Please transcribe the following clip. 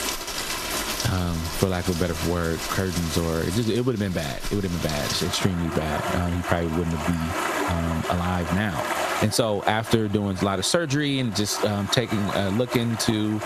um, for lack of a better word, curtains, or it just it would have been bad. It would have been bad. It's extremely bad. Um, he probably wouldn't have been um, alive now. And so, after doing a lot of surgery and just um, taking a look into